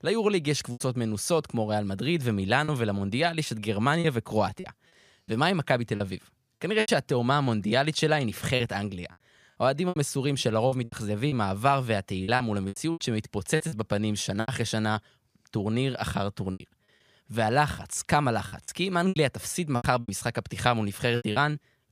ליורוליג יש קבוצות מנוסות כמו ריאל מדר כנראה שהתאומה המונדיאלית שלה היא נבחרת אנגליה. האוהדים המסורים שלרוב מתאכזבים, העבר והתהילה מול המציאות שמתפוצצת בפנים שנה אחרי שנה, טורניר אחר טורניר. והלחץ, כמה לחץ, כי אם אנגליה תפסיד מחר במשחק הפתיחה מול נבחרת איראן,